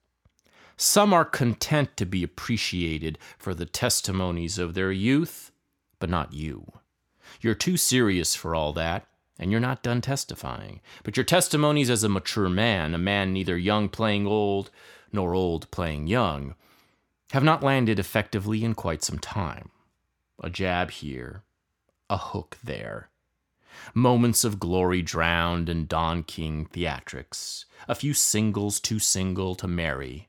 Some are content to be appreciated for the testimonies of their youth, but not you. You're too serious for all that. And you're not done testifying. But your testimonies as a mature man, a man neither young playing old nor old playing young, have not landed effectively in quite some time. A jab here, a hook there. Moments of glory drowned in Don King theatrics, a few singles too single to marry